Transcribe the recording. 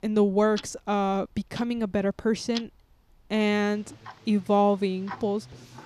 in the works of becoming a better person and evolving.